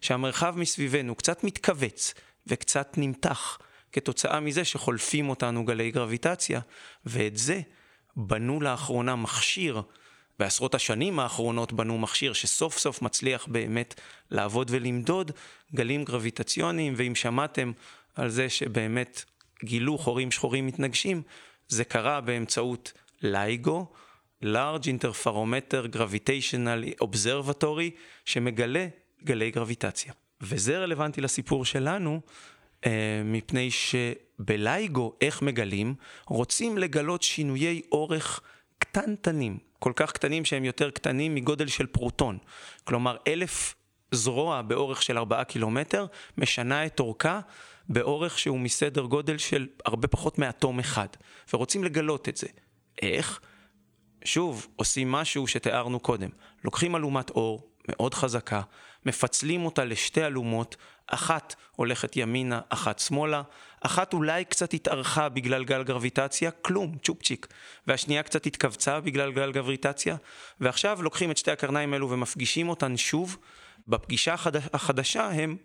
שהמרחב מסביבנו קצת מתכווץ וקצת נמתח כתוצאה מזה שחולפים אותנו גלי גרביטציה, ואת זה בנו לאחרונה מכשיר, בעשרות השנים האחרונות בנו מכשיר שסוף סוף מצליח באמת לעבוד ולמדוד גלים גרביטציוניים, ואם שמעתם על זה שבאמת... גילו חורים שחורים מתנגשים, זה קרה באמצעות LIGO, large interferometer gravitational observatory שמגלה גלי גרביטציה. וזה רלוונטי לסיפור שלנו, מפני שבלייגו איך מגלים? רוצים לגלות שינויי אורך קטנטנים, כל כך קטנים שהם יותר קטנים מגודל של פרוטון. כלומר, אלף זרוע באורך של ארבעה קילומטר משנה את אורכה. באורך שהוא מסדר גודל של הרבה פחות מאטום אחד, ורוצים לגלות את זה. איך? שוב, עושים משהו שתיארנו קודם. לוקחים אלומת אור מאוד חזקה, מפצלים אותה לשתי אלומות, אחת הולכת ימינה, אחת שמאלה, אחת אולי קצת התארכה בגלל גל גרביטציה, כלום, צ'ופצ'יק, והשנייה קצת התכווצה בגלל גל גרביטציה, ועכשיו לוקחים את שתי הקרניים האלו ומפגישים אותן שוב, בפגישה החדשה הן